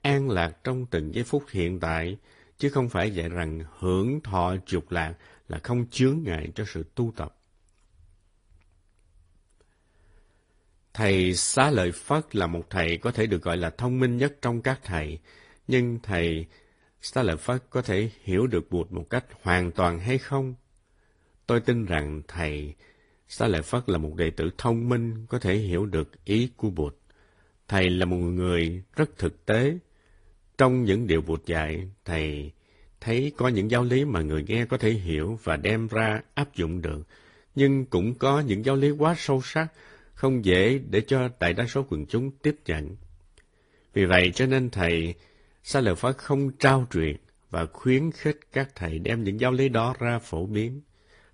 an lạc trong từng giây phút hiện tại, chứ không phải dạy rằng hưởng thọ dục lạc là không chướng ngại cho sự tu tập. Thầy Xá Lợi Phất là một thầy có thể được gọi là thông minh nhất trong các thầy, nhưng thầy Xá Lợi Phất có thể hiểu được Bụt một cách hoàn toàn hay không? Tôi tin rằng thầy Sa Lệ Phất là một đệ tử thông minh có thể hiểu được ý của Bụt. Thầy là một người rất thực tế. Trong những điều Bụt dạy, thầy thấy có những giáo lý mà người nghe có thể hiểu và đem ra áp dụng được. Nhưng cũng có những giáo lý quá sâu sắc, không dễ để cho đại đa số quần chúng tiếp nhận. Vì vậy, cho nên thầy Sa Lệ Phất không trao truyền và khuyến khích các thầy đem những giáo lý đó ra phổ biến